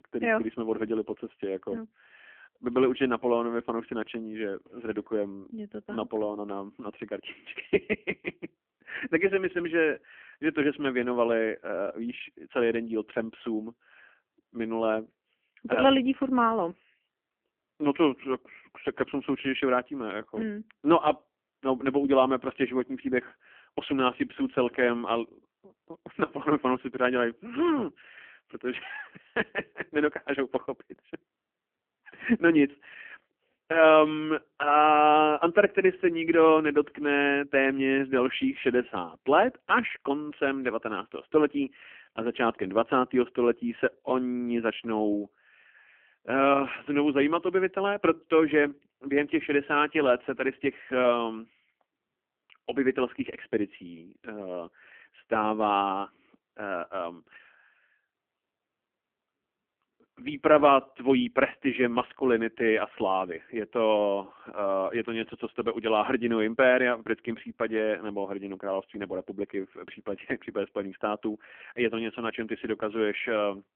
který, který jsme odhodili po cestě. Jako. Jo. By byly určitě Napoleonovi fanoušci nadšení, že zredukujeme Napoleona na, na tři kartičky. Taky jo. si myslím, že, že, to, že jsme věnovali, uh, víš, celý jeden díl třem psům minule. Podle uh, lidí furt málo. No to se ke psům ještě vrátíme. Jako. Hmm. No a no, nebo uděláme prostě životní příběh 18 psů celkem a Naplanufano si dělají protože nedokážou pochopit. Že... no nic. Um, Antarktidy se nikdo nedotkne téměř dalších 60 let až koncem 19. století. A začátkem 20. století se oni začnou uh, znovu zajímat obyvatele, protože během těch 60 let se tady z těch. Um, objevitelských expedicí stává Výprava tvojí prestiže, maskulinity a slávy. Je to, je to něco, co z tebe udělá hrdinu Impéria v britském případě, nebo hrdinu Království nebo republiky v případě v případě Spojených států. Je to něco, na čem ty si dokazuješ